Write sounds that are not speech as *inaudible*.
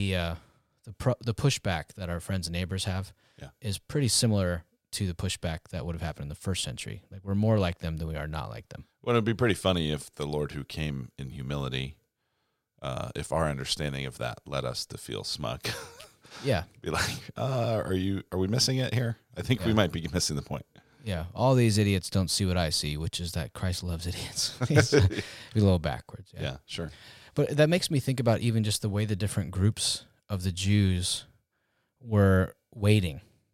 the, pro- the pushback that our friends and neighbors have yeah. is pretty similar to the pushback that would have happened in the first century like we're more like them than we are not like them well it would be pretty funny if the lord who came in humility uh if our understanding of that led us to feel smug *laughs* Yeah, be like, uh, are you? Are we missing it here? I think yeah. we might be missing the point. Yeah, all these idiots don't see what I see, which is that Christ loves idiots. Be *laughs* a little backwards. Yeah. yeah, sure. But that makes me think about even just the way the different groups of the Jews were waiting,